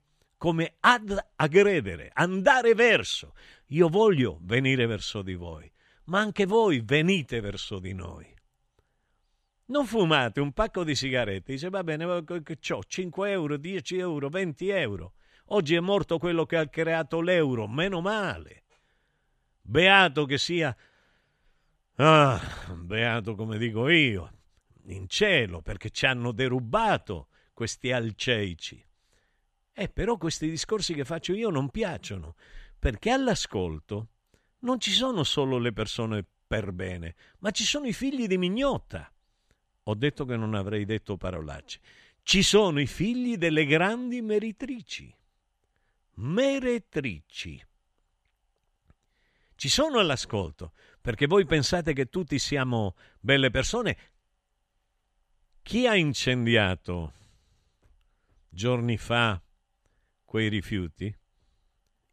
come ad aggredere, andare verso. Io voglio venire verso di voi, ma anche voi venite verso di noi. Non fumate un pacco di sigarette, dice va bene, ciò, 5 euro, 10 euro, 20 euro. Oggi è morto quello che ha creato l'euro meno male. Beato che sia. Beato come dico io, in cielo perché ci hanno derubato questi alceici. E però questi discorsi che faccio io non piacciono, perché all'ascolto non ci sono solo le persone per bene, ma ci sono i figli di mignotta. Ho detto che non avrei detto parolacce. Ci sono i figli delle grandi meritrici. Meritrici. Ci sono all'ascolto, perché voi pensate che tutti siamo belle persone? Chi ha incendiato giorni fa quei rifiuti?